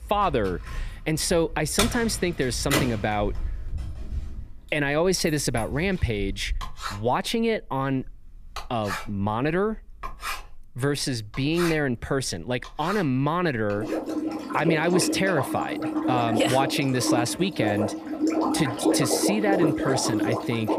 father and so i sometimes think there's something about and i always say this about rampage watching it on a monitor versus being there in person like on a monitor i mean i was terrified um, yeah. watching this last weekend to, to see that in person i think